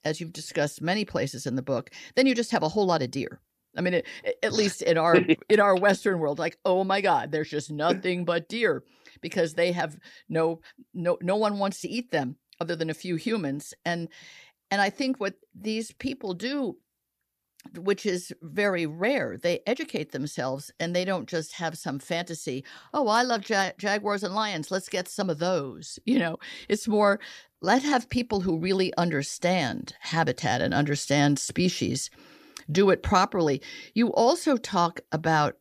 as you've discussed many places in the book, then you just have a whole lot of deer. I mean, at least in our in our Western world, like oh my God, there's just nothing but deer because they have no no no one wants to eat them other than a few humans and and I think what these people do, which is very rare, they educate themselves and they don't just have some fantasy. Oh, I love ja- jaguars and lions. Let's get some of those. You know, it's more. Let's have people who really understand habitat and understand species. Do it properly. You also talk about